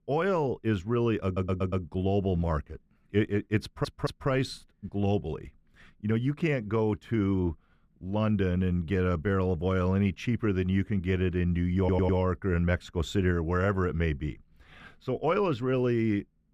oil is really a global market it, it, it's priced globally you know you can't go to london and get a barrel of oil any cheaper than you can get it in new york or in mexico city or wherever it may be so oil is really it,